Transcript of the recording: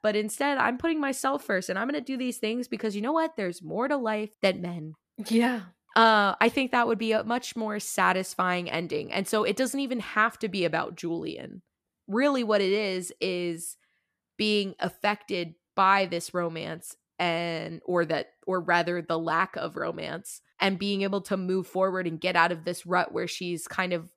but instead i'm putting myself first and i'm gonna do these things because you know what there's more to life than men yeah uh, i think that would be a much more satisfying ending and so it doesn't even have to be about julian really what it is is being affected by this romance and or that or rather the lack of romance and being able to move forward and get out of this rut where she's kind of